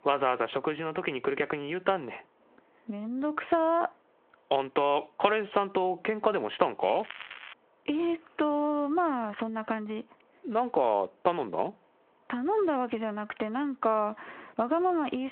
わざわざ食事の時に来る客に言うたんねめんどくさあんた彼氏さんと喧嘩でもしたんかえー、っとまあそんな感じなんか頼んだ頼んだわけじゃなくてなんかわがまま言い